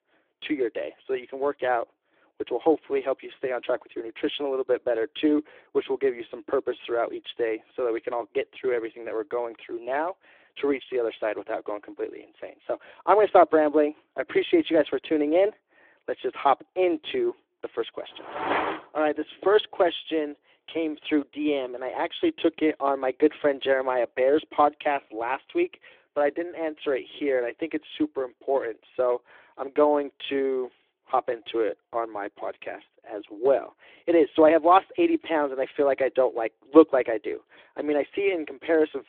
to your day so that you can work out. Which will hopefully help you stay on track with your nutrition a little bit better, too, which will give you some purpose throughout each day so that we can all get through everything that we're going through now to reach the other side without going completely insane. So, I'm going to stop rambling. I appreciate you guys for tuning in. Let's just hop into the first question. All right, this first question came through DM, and I actually took it on my good friend Jeremiah Bear's podcast last week, but I didn't answer it here. And I think it's super important. So, I'm going to. Hop into it on my podcast as well. It is. So I have lost 80 pounds and I feel like I don't like look like I do. I mean, I see it in comparison